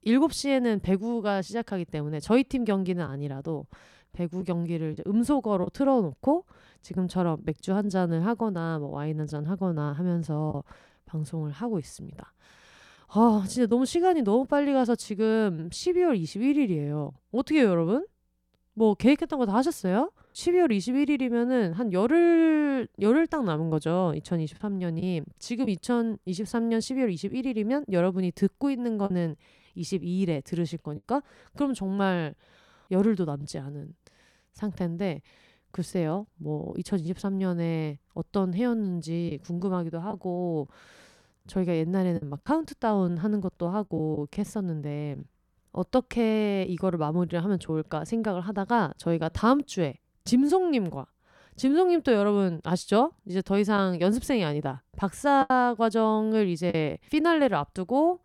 7시에는 배구가 시작하기 때문에 저희 팀 경기는 아니라도 배구 경기를 이제 음소거로 틀어놓고 지금처럼 맥주 한 잔을 하거나 뭐 와인 한잔 하거나 하면서 방송을 하고 있습니다. 아 진짜 너무 시간이 너무 빨리 가서 지금 12월 21일이에요. 어떻게 해요, 여러분? 뭐 계획했던 거다 하셨어요? 12월 2 1일이면한 열흘 열흘 딱 남은 거죠. 2023년이. 지금 2023년 12월 21일이면 여러분이 듣고 있는 거는 22일에 들으실 거니까 그럼 정말 열흘도 남지 않은 상태인데 글쎄요. 뭐 2023년에 어떤 해였는지 궁금하기도 하고 저희가 옛날에는 막 카운트다운 하는 것도 하고 했었는데 어떻게 이거를 마무리를 하면 좋을까 생각을 하다가 저희가 다음 주에 짐송 님과 짐송님또 여러분 아시죠 이제 더 이상 연습생이 아니다 박사 과정을 이제 피날레를 앞두고